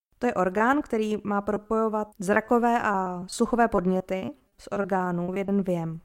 To je orgán, který má propojovat zrakové a sluchové podněty z orgánů v jeden vjem,